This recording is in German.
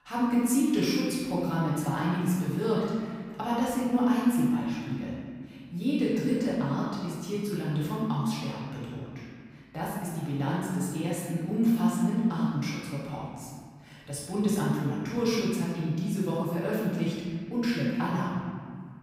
haben gezielte Schutzprogramme zwar einiges bewirkt, aber das sind nur Einzelbeispiele. Jede dritte Art ist hierzulande vom Aussterben bedroht. Das ist die Bilanz des ersten umfassenden Artenschutzreports. Das Bundesamt für Naturschutz hat ihn diese Woche veröffentlicht und schlägt Alarm.